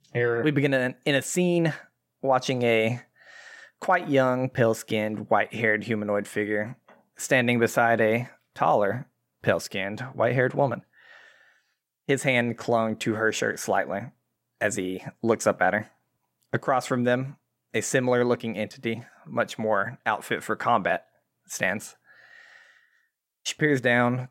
Air. We begin in a scene watching a quite young, pale skinned, white haired humanoid figure standing beside a taller, pale skinned, white haired woman. His hand clung to her shirt slightly as he looks up at her. Across from them, a similar looking entity, much more outfit for combat, stands. She peers down,